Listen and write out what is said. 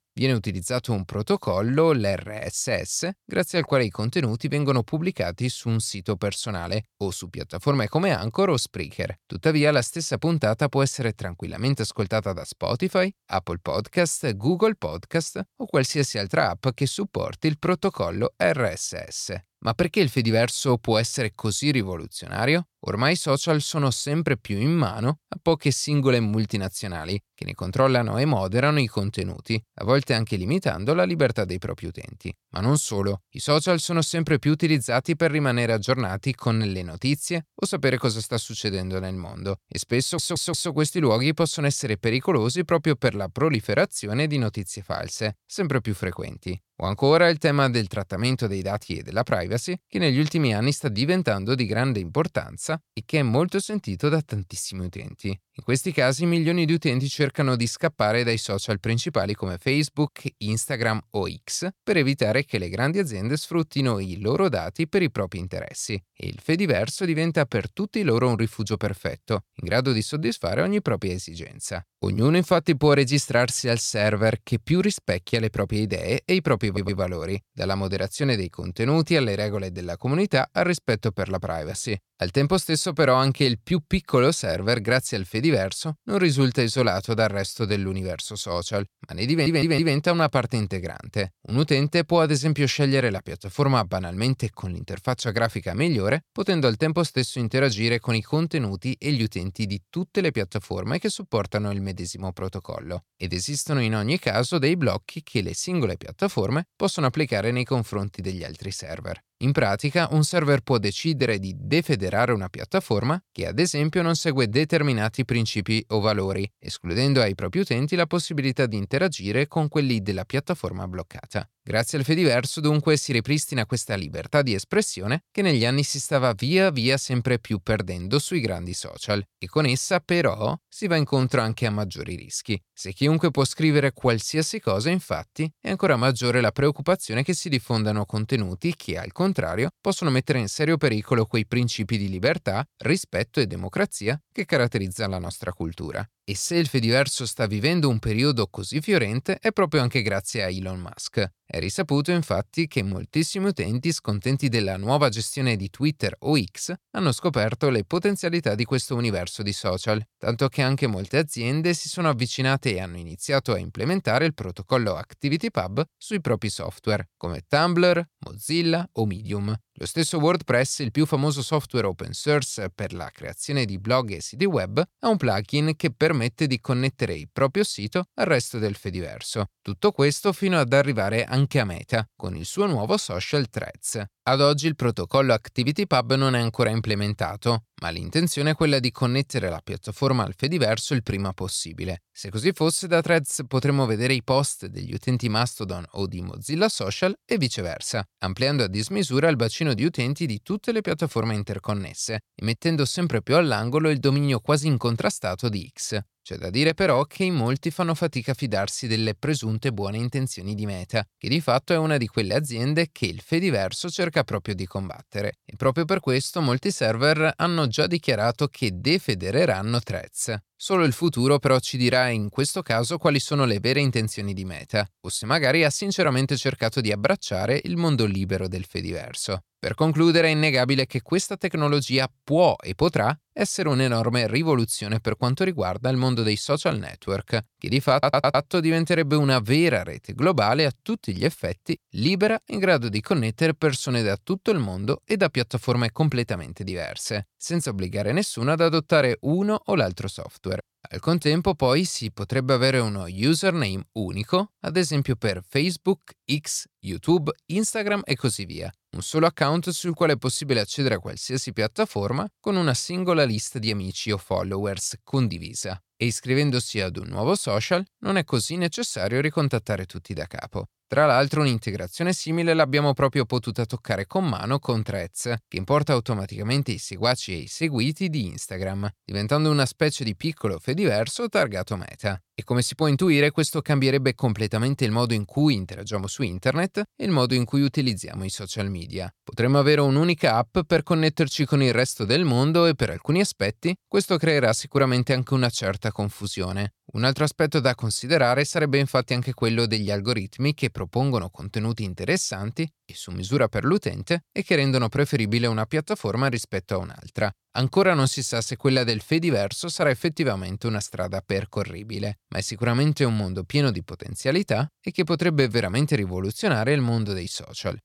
Viene utilizzato un protocollo, l'RSS, grazie al quale i contenuti vengono pubblicati su un sito personale o su piattaforme come Anchor o Spreaker. Tuttavia la stessa puntata può essere tranquillamente ascoltata da Spotify, Apple Podcast, Google Podcast o qualsiasi altra app che supporti il protocollo RSS. Ma perché il fediverso può essere così rivoluzionario? Ormai i social sono sempre più in mano a poche singole multinazionali. Che ne controllano e moderano i contenuti, a volte anche limitando la libertà dei propri utenti. Ma non solo: i social sono sempre più utilizzati per rimanere aggiornati con le notizie o sapere cosa sta succedendo nel mondo, e spesso questi luoghi possono essere pericolosi proprio per la proliferazione di notizie false, sempre più frequenti. O ancora il tema del trattamento dei dati e della privacy, che negli ultimi anni sta diventando di grande importanza e che è molto sentito da tantissimi utenti. In questi casi milioni di utenti cercano di scappare dai social principali come Facebook, Instagram o X per evitare che le grandi aziende sfruttino i loro dati per i propri interessi e il fediverso diventa per tutti loro un rifugio perfetto, in grado di soddisfare ogni propria esigenza. Ognuno infatti può registrarsi al server che più rispecchia le proprie idee e i propri valori, dalla moderazione dei contenuti alle regole della comunità al rispetto per la privacy. Al tempo stesso però anche il più piccolo server, grazie al fediverso, non risulta isolato dal resto dell'universo social, ma ne diventa una parte integrante. Un utente può ad esempio scegliere la piattaforma banalmente con l'interfaccia grafica migliore, potendo al tempo stesso interagire con i contenuti e gli utenti di tutte le piattaforme che supportano il medesimo protocollo. Ed esistono in ogni caso dei blocchi che le singole piattaforme possono applicare nei confronti degli altri server. In pratica un server può decidere di defederare una piattaforma che, ad esempio, non segue determinati principi o valori, escludendo ai propri utenti la possibilità di interagire con quelli della piattaforma bloccata. Grazie al Fediverso, dunque, si ripristina questa libertà di espressione che negli anni si stava via via sempre più perdendo sui grandi social, e con essa, però, si va incontro anche a maggiori rischi. Se chiunque può scrivere qualsiasi cosa, infatti, è ancora maggiore la preoccupazione che si diffondano contenuti che, al contrario, possono mettere in serio pericolo quei principi di libertà, rispetto e democrazia che caratterizzano la nostra cultura. E se il Fediverso sta vivendo un periodo così fiorente, è proprio anche grazie a Elon Musk. È risaputo, infatti, che moltissimi utenti scontenti della nuova gestione di Twitter o X hanno scoperto le potenzialità di questo universo di social, tanto che anche molte aziende si sono avvicinate e hanno iniziato a implementare il protocollo ActivityPub sui propri software, come Tumblr, Mozilla o Medium. Lo stesso WordPress, il più famoso software open source per la creazione di blog e siti web, ha un plugin che permette di connettere il proprio sito al resto del fediverso. Tutto questo fino ad arrivare anche a Meta, con il suo nuovo social threads. Ad oggi il protocollo ActivityPub non è ancora implementato, ma l'intenzione è quella di connettere la piattaforma alfe diverso il prima possibile. Se così fosse, da Threads potremmo vedere i post degli utenti Mastodon o di Mozilla Social e viceversa, ampliando a dismisura il bacino di utenti di tutte le piattaforme interconnesse, e mettendo sempre più all'angolo il dominio quasi incontrastato di X. C'è da dire però che in molti fanno fatica a fidarsi delle presunte buone intenzioni di Meta, che di fatto è una di quelle aziende che il Fediverso cerca proprio di combattere. E proprio per questo molti server hanno già dichiarato che defedereranno Trez. Solo il futuro però ci dirà in questo caso quali sono le vere intenzioni di Meta, o se magari ha sinceramente cercato di abbracciare il mondo libero del Fediverso. Per concludere, è innegabile che questa tecnologia può e potrà essere un'enorme rivoluzione per quanto riguarda il mondo dei social network, che di fatto diventerebbe una vera rete globale a tutti gli effetti, libera in grado di connettere persone da tutto il mondo e da piattaforme completamente diverse, senza obbligare nessuno ad adottare uno o l'altro software. Al contempo, poi, si potrebbe avere uno username unico, ad esempio per Facebook, X, YouTube, Instagram e così via un solo account sul quale è possibile accedere a qualsiasi piattaforma con una singola lista di amici o followers condivisa e iscrivendosi ad un nuovo social non è così necessario ricontattare tutti da capo. Tra l'altro un'integrazione simile l'abbiamo proprio potuta toccare con mano con Trez, che importa automaticamente i seguaci e i seguiti di Instagram, diventando una specie di piccolo fediverso targato Meta. E come si può intuire questo cambierebbe completamente il modo in cui interagiamo su internet e il modo in cui utilizziamo i social media. Potremmo avere un'unica app per connetterci con il resto del mondo e per alcuni aspetti questo creerà sicuramente anche una certa confusione. Un altro aspetto da considerare sarebbe infatti anche quello degli algoritmi che propongono contenuti interessanti e su misura per l'utente e che rendono preferibile una piattaforma rispetto a un'altra. Ancora non si sa se quella del Fediverso sarà effettivamente una strada percorribile, ma è sicuramente un mondo pieno di potenzialità e che potrebbe veramente rivoluzionare il mondo dei social.